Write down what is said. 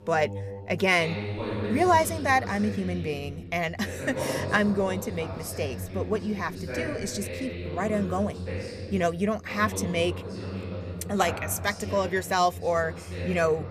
but again, realizing that I'm a human being and I'm going to make mistakes, but what you have to do is just keep right on going. You know, you don't have to make like a spectacle of yourself or, you know,